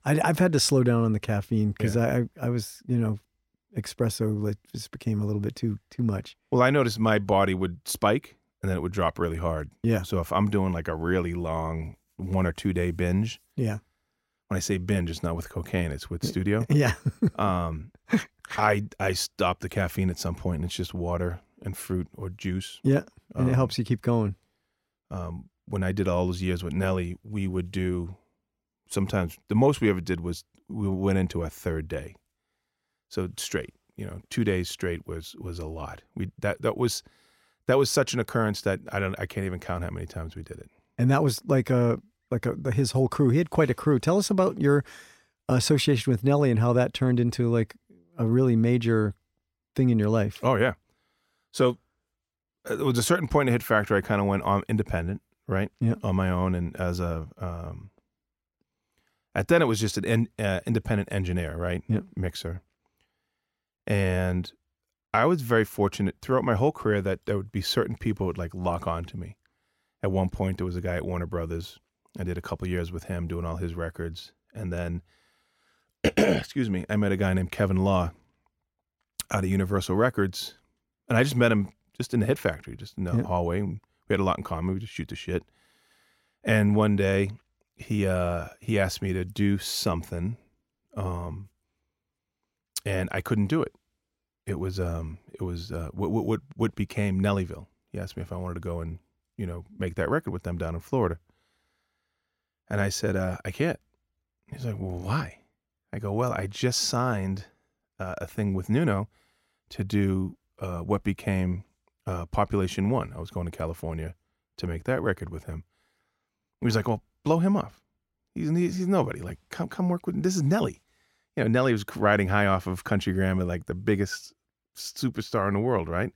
I have had to slow down on the caffeine because yeah. I, I was you know, espresso it just became a little bit too too much. Well, I noticed my body would spike and then it would drop really hard. Yeah. So if I'm doing like a really long one or two day binge. Yeah. When I say binge, it's not with cocaine. It's with studio. Yeah. yeah. um, I I stop the caffeine at some point and it's just water and fruit or juice. Yeah, and um, it helps you keep going. Um, when I did all those years with Nelly, we would do sometimes the most we ever did was we went into a third day so straight you know two days straight was was a lot we that that was that was such an occurrence that i don't i can't even count how many times we did it and that was like a like a his whole crew he had quite a crew tell us about your association with nelly and how that turned into like a really major thing in your life oh yeah so it was a certain point in hit factor i kind of went on independent right yeah. on my own and as a um, at then it was just an in, uh, independent engineer, right? Yep. Mixer, and I was very fortunate throughout my whole career that there would be certain people would like lock on to me. At one point, there was a guy at Warner Brothers. I did a couple of years with him doing all his records, and then, excuse me, I met a guy named Kevin Law out of Universal Records, and I just met him just in the Hit Factory, just in the yep. hallway. We had a lot in common. We just shoot the shit, and one day he uh, he asked me to do something um, and I couldn't do it. It was, um, it was uh, what, what, what became Nellyville. He asked me if I wanted to go and, you know, make that record with them down in Florida. And I said, uh, I can't. He's like, well, why? I go, well, I just signed uh, a thing with Nuno to do uh, what became uh, Population One. I was going to California to make that record with him. He was like, well, Blow him off, he's he's nobody. Like come come work with this is Nelly, you know Nelly was riding high off of Country Grammy, like the biggest superstar in the world, right?